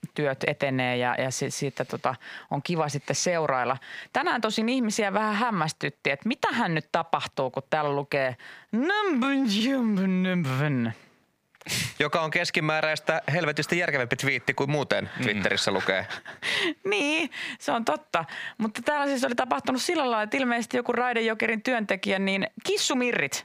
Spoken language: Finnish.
työt etenee, ja, ja siitä tota, on kiva sitten seurailla. Tänään tosin ihmisiä vähän hämmästytti, että mitä hän nyt tapahtuu, kun täällä lukee... Nömbun joka on keskimääräistä helvetistä järkevämpi twiitti kuin muuten Twitterissä mm. lukee. niin, se on totta. Mutta täällä siis oli tapahtunut sillä lailla, että ilmeisesti joku Raiden Jokerin työntekijä, niin kissumirrit